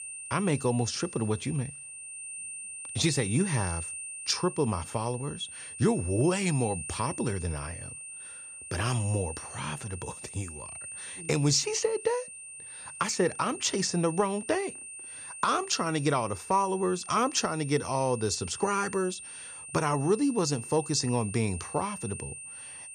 I make almost triple to what you make." And she said, "You have triple my followers. You're way more popular than I am, but I'm more profitable than you are." And when she said that, I said, "I'm chasing the wrong thing. I'm trying to get all the followers. I'm trying to get all the subscribers, but I really wasn't focusing on being profitable."